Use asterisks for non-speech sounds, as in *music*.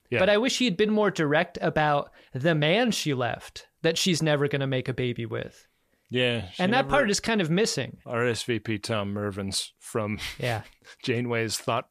Yeah. but i wish he'd been more direct about the man she left that she's never going to make a baby with yeah and that part is kind of missing rsvp tom mervin's from yeah. *laughs* janeway's thought